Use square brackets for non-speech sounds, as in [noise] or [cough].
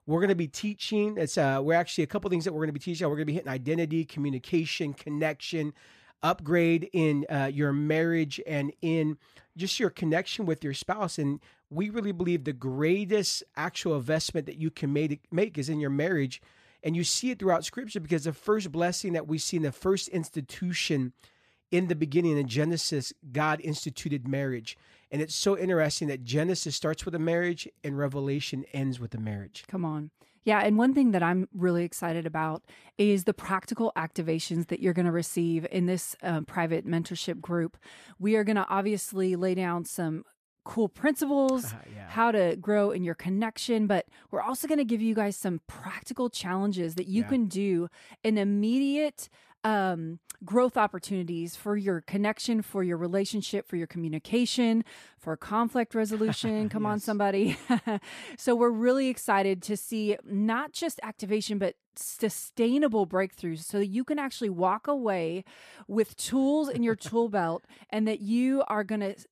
we're going to be teaching. It's uh, we're actually a couple of things that we're going to be teaching. We're going to be hitting identity, communication, connection, upgrade in uh, your marriage and in just your connection with your spouse. And we really believe the greatest actual investment that you can make make is in your marriage. And you see it throughout scripture because the first blessing that we see in the first institution in the beginning of Genesis, God instituted marriage. And it's so interesting that Genesis starts with a marriage and Revelation ends with a marriage. Come on. Yeah. And one thing that I'm really excited about is the practical activations that you're going to receive in this uh, private mentorship group. We are going to obviously lay down some. Cool principles, uh, yeah. how to grow in your connection. But we're also going to give you guys some practical challenges that you yeah. can do in immediate um, growth opportunities for your connection, for your relationship, for your communication, for conflict resolution. [laughs] Come [yes]. on, somebody. [laughs] so we're really excited to see not just activation, but sustainable breakthroughs so that you can actually walk away with tools in your tool belt and that you are going to